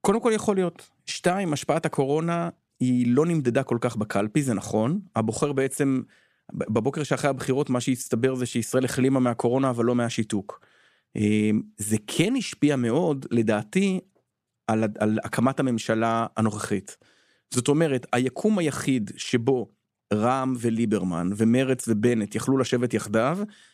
קודם כל יכול להיות. שתיים, השפעת הקורונה. היא לא נמדדה כל כך בקלפי זה נכון הבוחר בעצם בבוקר שאחרי הבחירות מה שהסתבר זה שישראל החלימה מהקורונה אבל לא מהשיתוק. זה כן השפיע מאוד לדעתי על הקמת הממשלה הנוכחית. זאת אומרת היקום היחיד שבו רם וליברמן ומרץ ובנט יכלו לשבת יחדיו